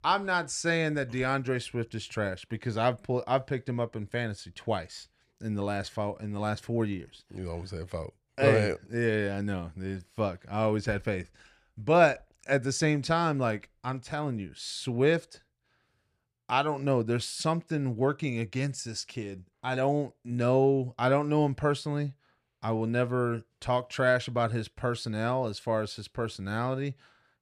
I'm not saying that DeAndre Swift is trash because I've pulled, I've picked him up in fantasy twice in the last fall in the last four years. You always a fault. Hey, oh, hey. Yeah, yeah, I know. Fuck. I always had faith. But at the same time, like I'm telling you, Swift, I don't know. There's something working against this kid. I don't know I don't know him personally. I will never talk trash about his personnel as far as his personality.